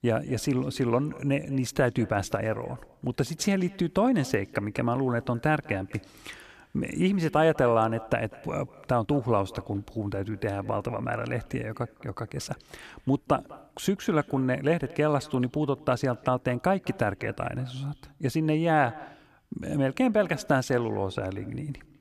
Ja, ja silloin, silloin ne, niistä täytyy päästä eroon. Mutta sitten siihen liittyy toinen seikka, mikä mä luulen, että on tärkeämpi. Me ihmiset ajatellaan, että tämä että on tuhlausta, kun puun täytyy tehdä valtava määrä lehtiä joka, joka kesä. Mutta syksyllä kun ne lehdet kellastuu niin puut ottaa sieltä talteen kaikki tärkeät ainesosat ja sinne jää melkein pelkästään selluloosaa ja ligniini